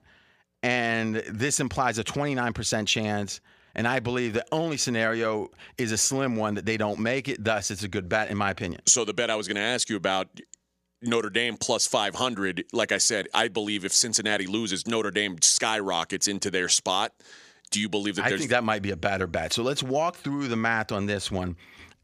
and this implies a twenty nine percent chance. And I believe the only scenario is a slim one that they don't make it. Thus, it's a good bet, in my opinion. So, the bet I was going to ask you about, Notre Dame plus 500, like I said, I believe if Cincinnati loses, Notre Dame skyrockets into their spot. Do you believe that there's. I think that might be a better bet. So, let's walk through the math on this one.